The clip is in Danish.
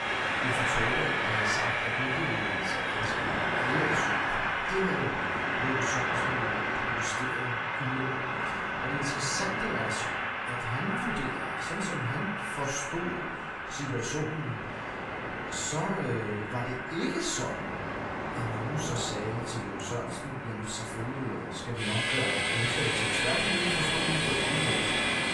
Uffe Tordal, der havde sagt, at nu ville man altså adskille alle asylpar. Og det havde Løkke Sørensen øh, protesteret imod. Og det interessante er så, at han vurderede, sådan som han forstod situationen, så øh, var det ikke sådan at nogen så sagde til Løkke Sørensen, jamen selvfølgelig skal vi nok gøre undtagelser. Tværtimod forstod han det omvendt.